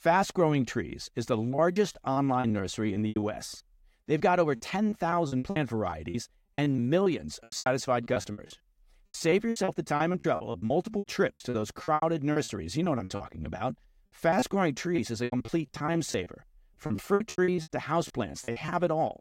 Fast Growing Trees is the largest online nursery in the U.S., they've got over 10,000 plant varieties and millions of satisfied customers. Save yourself the time and trouble of multiple trips to those crowded nurseries. You know what I'm talking about. Fast Growing Trees is a complete time saver. From fruit trees to houseplants, they have it all,